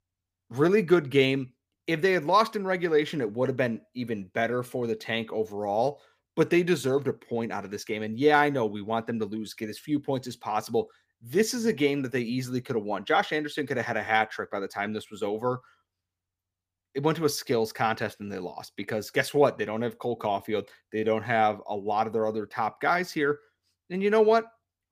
Really good game. If they had lost in regulation, it would have been even better for the tank overall, but they deserved a point out of this game. And yeah, I know we want them to lose, get as few points as possible. This is a game that they easily could have won. Josh Anderson could have had a hat trick by the time this was over. It went to a skills contest and they lost because guess what? They don't have Cole Caulfield, they don't have a lot of their other top guys here. And you know what?